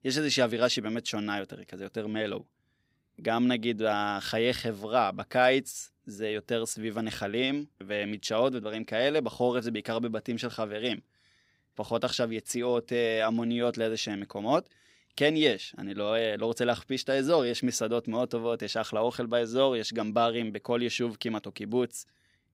יש איזושהי אווירה שהיא באמת שונה יותר, היא כזה יותר מלו. גם נגיד החיי חברה, בקיץ זה יותר סביב הנחלים ומדשאות ודברים כאלה, בחורף זה בעיקר בבתים של חברים. פחות עכשיו יציאות המוניות לאיזה שהם מקומות. כן יש, אני לא, לא רוצה להכפיש את האזור, יש מסעדות מאוד טובות, יש אחלה אוכל באזור, יש גם ברים בכל יישוב כמעט או קיבוץ.